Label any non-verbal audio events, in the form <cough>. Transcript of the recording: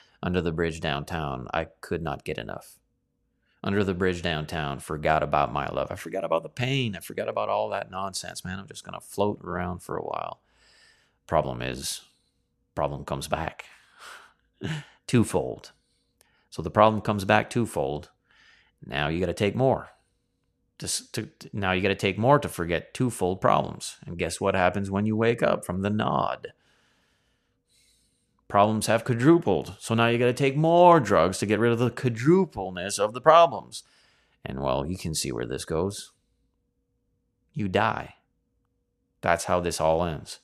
Under the bridge downtown, I could not get enough. Under the bridge downtown, forgot about my love. I forgot about the pain. I forgot about all that nonsense, man. I'm just going to float around for a while. Problem is, problem comes back <laughs> twofold. So the problem comes back twofold. Now you got to take more. To, to, now you gotta take more to forget twofold problems. And guess what happens when you wake up from the nod? Problems have quadrupled. So now you gotta take more drugs to get rid of the quadrupleness of the problems. And well, you can see where this goes. You die. That's how this all ends.